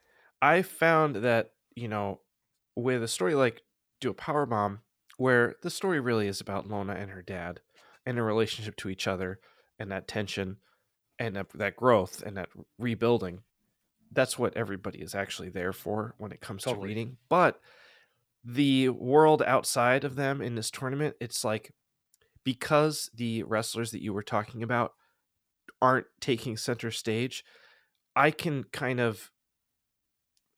I found that you know, with a story like do a power bomb where the story really is about Lona and her dad and their relationship to each other and that tension and that growth and that rebuilding. That's what everybody is actually there for when it comes totally. to reading, but the world outside of them in this tournament, it's like, because the wrestlers that you were talking about aren't taking center stage. I can kind of,